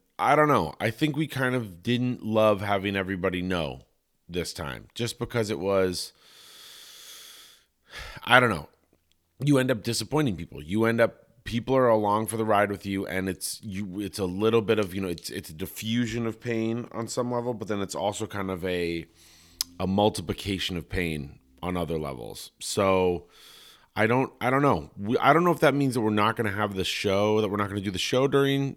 i don't know i think we kind of didn't love having everybody know this time just because it was i don't know you end up disappointing people you end up people are along for the ride with you and it's you, it's a little bit of you know it's it's a diffusion of pain on some level but then it's also kind of a a multiplication of pain on other levels so i don't i don't know we, i don't know if that means that we're not going to have the show that we're not going to do the show during